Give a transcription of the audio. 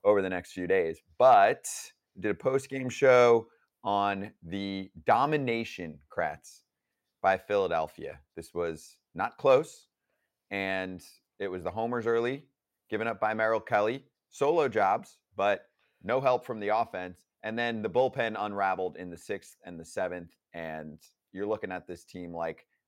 over the next few days. But we did a post game show on the domination crats by Philadelphia. This was not close. And it was the homers early, given up by Merrill Kelly, solo jobs, but no help from the offense. And then the bullpen unraveled in the sixth and the seventh. And you're looking at this team like,